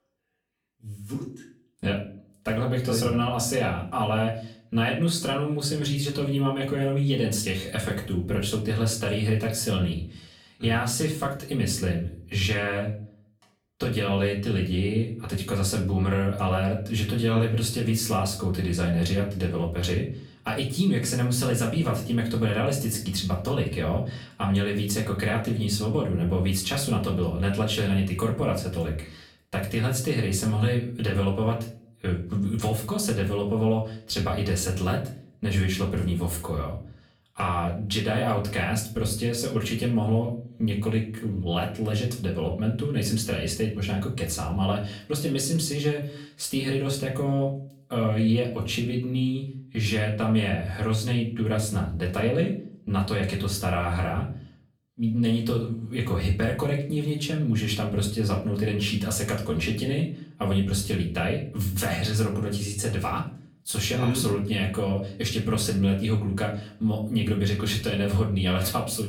Vod? Jo. Takhle bych to Teď srovnal ne. asi já, ale na jednu stranu musím říct, že to vnímám jako jenom jeden z těch efektů, proč jsou tyhle staré hry tak silné. Já hmm. si fakt i myslím, že to dělali ty lidi, a teďka zase boomer alert, že to dělali Jem. prostě víc s láskou ty designeři a ty developeři. A i tím, jak se nemuseli zabývat tím, jak to bude realistický třeba tolik, jo, a měli víc jako kreativní svobodu nebo víc času na to bylo, netlačili na ně ty korporace tolik, tak tyhle z ty hry se mohly developovat, Vovko se developovalo třeba i 10 let, než vyšlo první Vovko, jo. A Jedi Outcast prostě se určitě mohlo několik let ležet v developmentu, nejsem strajiste, možná jako kecám, ale prostě myslím si, že z té hry dost jako uh, je očividný, že tam je hrozný důraz na detaily, na to, jak je to stará hra. Není to jako hyperkorektní v něčem, můžeš tam prostě zapnout jeden cheat a sekat končetiny a oni prostě lítají ve hře z roku 2002. Což je hmm. absolutně jako, ještě pro sedmiletého kluka, někdo by řekl, že to je nevhodný, ale to